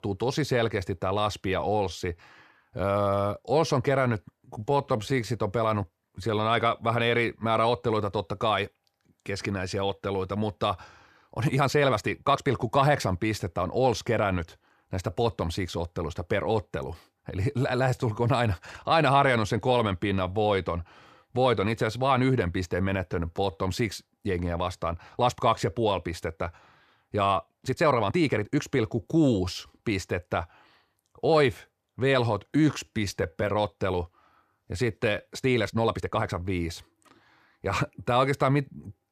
tosi selkeästi tämä Laspi ja Olsi, öö, Ols on kerännyt, kun Bottom Sixit on pelannut, siellä on aika vähän eri määrä otteluita totta kai, keskinäisiä otteluita, mutta on ihan selvästi 2,8 pistettä on Ols kerännyt näistä Bottom Six-otteluista per ottelu, eli lä- lähestulkoon aina aina harjannut sen kolmen pinnan voiton, voiton. Itse asiassa vain yhden pisteen menettänyt Bottom Six-jengiä vastaan. Lasp 2,5 pistettä. Ja sitten seuraavaan tiikerit 1,6 pistettä. Oif, Velhot, well 1 piste perottelu. Ja sitten Steelers 0,85. Ja tämä oikeastaan